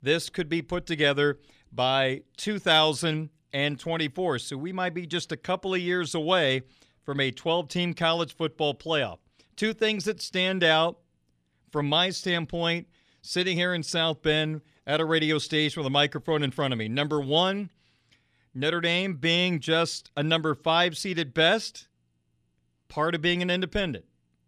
this could be put together by 2024. So we might be just a couple of years away. From a 12 team college football playoff. Two things that stand out from my standpoint, sitting here in South Bend at a radio station with a microphone in front of me. Number one, Notre Dame being just a number five seed at best, part of being an independent.